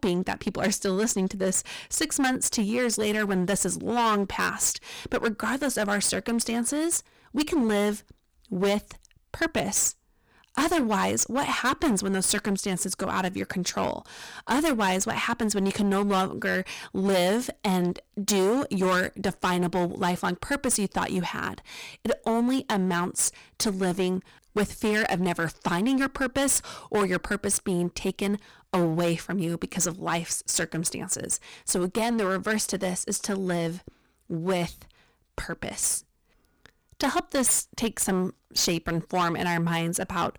that people are still listening to this 6 months to years later when this is long past. But regardless of our circumstances, we can live with purpose. Otherwise, what happens when those circumstances go out of your control? Otherwise, what happens when you can no longer live and do your definable lifelong purpose you thought you had? It only amounts to living with fear of never finding your purpose or your purpose being taken away from you because of life's circumstances. So, again, the reverse to this is to live with purpose. To help this take some shape and form in our minds about